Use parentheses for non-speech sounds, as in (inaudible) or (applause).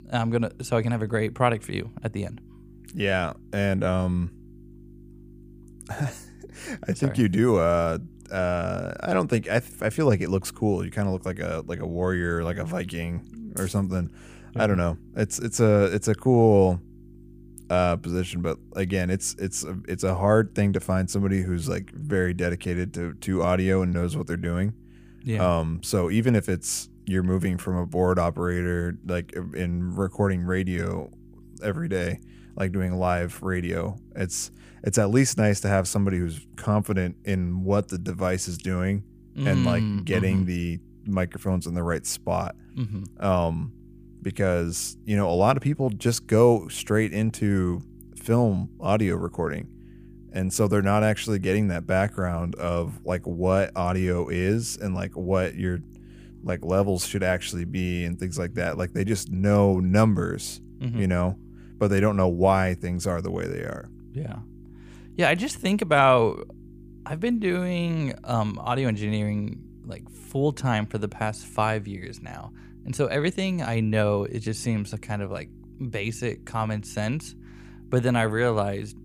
i'm gonna so i can have a great product for you at the end yeah and um (laughs) i I'm think sorry. you do uh uh i don't think i, th- I feel like it looks cool you kind of look like a like a warrior like a viking or something i don't know it's it's a it's a cool uh, position but again it's it's a, it's a hard thing to find somebody who's like very dedicated to to audio and knows what they're doing yeah um so even if it's you're moving from a board operator like in recording radio every day like doing live radio it's it's at least nice to have somebody who's confident in what the device is doing mm, and like getting mm-hmm. the microphones in the right spot mm-hmm. um because you know, a lot of people just go straight into film audio recording. And so they're not actually getting that background of like what audio is and like what your like levels should actually be and things like that. Like they just know numbers, mm-hmm. you know, but they don't know why things are the way they are. Yeah. Yeah, I just think about, I've been doing um, audio engineering like full time for the past five years now and so everything i know it just seems a kind of like basic common sense but then i realized